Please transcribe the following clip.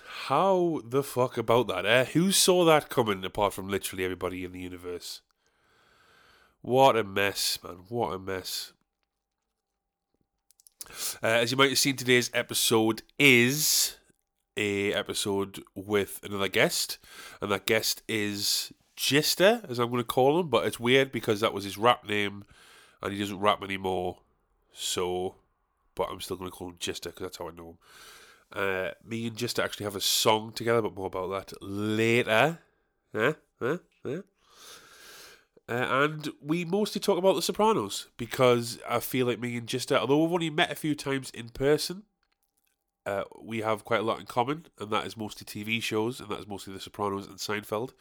how the fuck about that eh? Uh, who saw that coming apart from literally everybody in the universe what a mess man what a mess uh, as you might have seen today's episode is a episode with another guest and that guest is Jister as I'm gonna call him but it's weird because that was his rap name and he doesn't rap anymore So but I'm still gonna call him Jister because that's how I know him. Uh, me and Jister actually have a song together but more about that later. Yeah, yeah, yeah. Uh, and we mostly talk about the sopranos because i feel like me and just uh, although we've only met a few times in person uh, we have quite a lot in common and that is mostly tv shows and that is mostly the sopranos and seinfeld